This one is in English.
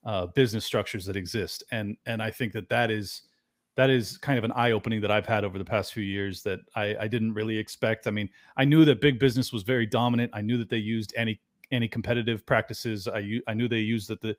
uh, business structures that exist and and i think that that is that is kind of an eye-opening that I've had over the past few years that I, I didn't really expect. I mean, I knew that big business was very dominant. I knew that they used any any competitive practices. I I knew they used that